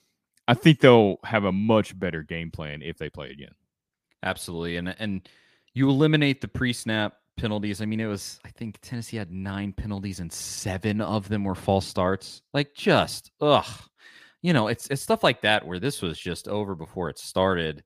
I think they'll have a much better game plan if they play again. Absolutely, and and you eliminate the pre snap penalties. I mean, it was I think Tennessee had nine penalties and seven of them were false starts. Like just ugh you know it's it's stuff like that where this was just over before it started